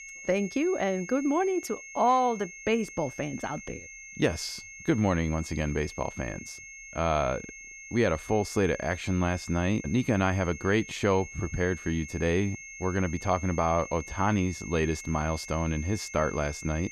Thank you, and good morning to all the baseball fans out there. Yes, good morning, once again, baseball fans. Uh, we had a full slate of action last night. Nika and I have a great show prepared for you today. We're going to be talking about Otani's latest milestone in his start last night,